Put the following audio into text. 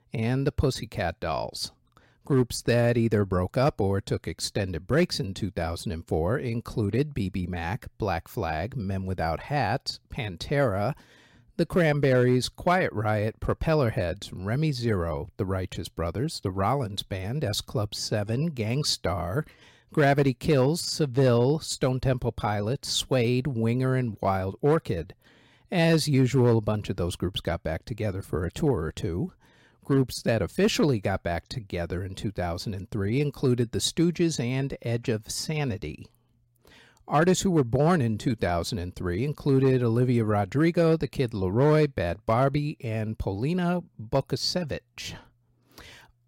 and the pussycat dolls groups that either broke up or took extended breaks in 2004 included bb mac black flag men without hats pantera the Cranberries, Quiet Riot, Propeller Heads, Remy Zero, The Righteous Brothers, The Rollins Band, S Club 7, Gangstar, Gravity Kills, Seville, Stone Temple Pilots, Suede, Winger, and Wild Orchid. As usual, a bunch of those groups got back together for a tour or two. Groups that officially got back together in 2003 included The Stooges and Edge of Sanity. Artists who were born in 2003 included Olivia Rodrigo, the Kid LAROI, Bad Barbie, and Polina Bukasevich.